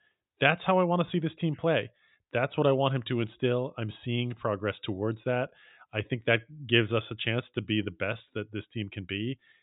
That's how I want to see this team play. That's what I want him to instill. I'm seeing progress towards that. I think that gives us a chance to be the best that this team can be.